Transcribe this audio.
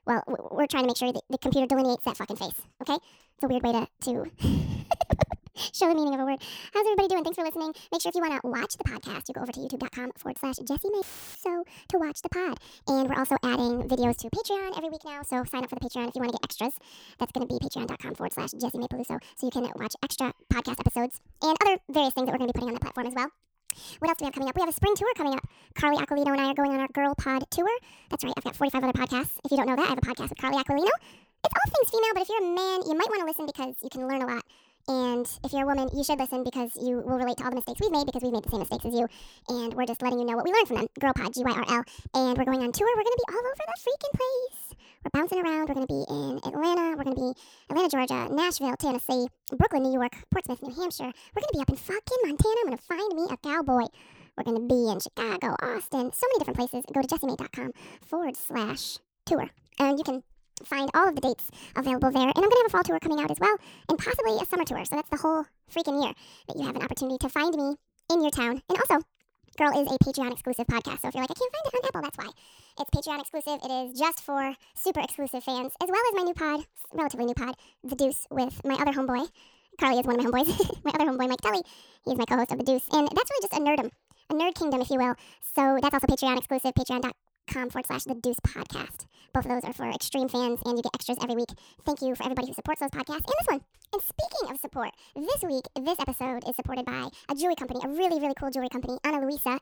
Well, we're trying to make sure that the computer delineates that fucking face. Okay? It's a weird way to to show the meaning of a word. How's everybody doing? Thanks for listening. Make sure if you want to watch the podcast, you go over to youtube.com forward slash Jesse May Peluso to watch the pod. And we're also adding videos to Patreon every week now. So sign up for the Patreon if you want to get extras. That's going to be patreon.com forward slash Jessie May Peluso, So you can watch extra podcast episodes and other various things that we're going to be putting on that platform as well. What else do we have coming up? We have a spring tour coming up. Carly Aquilino and I are going on our Girl Pod Tour. That's right. I've got 45 other podcasts. If you don't know that, I have a podcast with Carly Aquilino. It's all things female, but if you're a man, you might want to listen because you can learn a lot and if you're a woman you should listen because you will relate to all the mistakes we've made because we've made the same mistakes as you and we're just letting you know what we learned from them girl pod gyrl and we're going on tour we're going to be all over the freaking place we're bouncing around we're going to be in Atlanta we're going to be Atlanta Georgia Nashville Tennessee Brooklyn, New York, Portsmouth, New Hampshire. We're going to be up in fucking Montana. I'm going to find me a cowboy. We're going to be in Chicago, Austin, so many different places. Go to jessymate.com forward slash tour. And you can find all of the dates available there. And I'm going to have a fall tour coming out as well and possibly a summer tour. So that's the whole freaking year that you have an opportunity to find me in your town and also girl is a patreon exclusive podcast so if you're like I can't find it on Apple that's why it's patreon exclusive it is just for super exclusive fans as well as my new pod relatively new pod the deuce with my other homeboy carly is one of my homeboys my other homeboy mike tully he is my co-host of the deuce and that's really just a nerdum a nerd kingdom, if you will. So that's also Patreon exclusive, patreon.com forward slash the deuce podcast. Both of those are for extreme fans and you get extras every week. Thank you for everybody who supports those podcasts and this one. And speaking of support, this week, this episode is supported by a jewelry company—a really, really cool jewelry company, Ana Luisa,